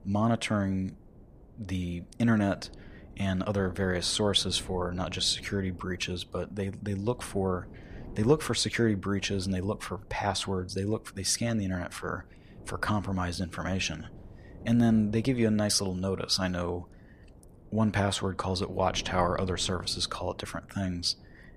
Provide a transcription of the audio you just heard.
monitoring the internet and other various sources for not just security breaches, but they, they look for they look for security breaches and they look for passwords. They look for, they scan the internet for for compromised information, and then they give you a nice little notice. I know one password calls it Watchtower, other services call it different things.